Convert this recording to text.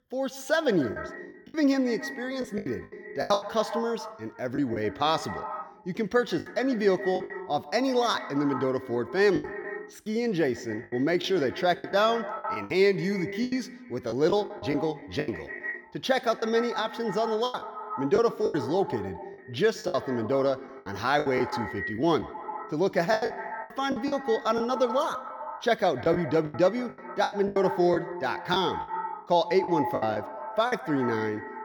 for seven years giving him the experience needed to help customers in every way possible you can purchase any vehicle off any lot in the mendota ford family ski and jason will make sure they track it down and hand you the keys with a little jingle jangle. To check out the many options on the lot, Mendota Ford is located just south of Mendota on Highway 251. To look ahead or find a vehicle on another lot, check out www.mendotaford.com. Call 815 539